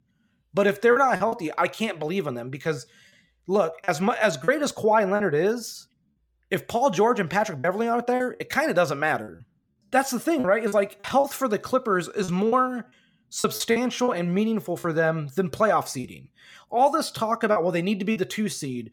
But if they're not healthy, I can't believe in them. Because look, as as great as Kawhi Leonard is, if Paul George and Patrick Beverly aren't there, it kind of doesn't matter. That's the thing, right? Is like health for the Clippers is more. Substantial and meaningful for them than playoff seeding. All this talk about, well, they need to be the two seed